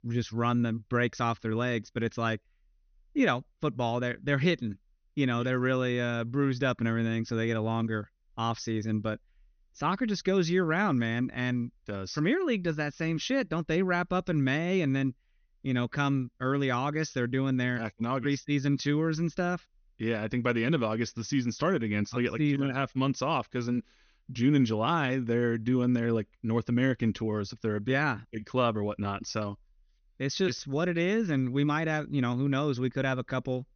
just run the breaks off their legs. But it's like, you know, football they're they're hitting, you know, they're really uh, bruised up and everything, so they get a longer off season. But soccer just goes year round, man. And the Premier League does that same shit, don't they? Wrap up in May and then, you know, come early August they're doing their After pre-season August. tours and stuff. Yeah, I think by the end of August the season started again, so they get like season. two and a half months off because in. June and July, they're doing their like North American tours if they're a big, yeah. big club or whatnot. So it's just, just what it is. And we might have, you know, who knows? We could have a couple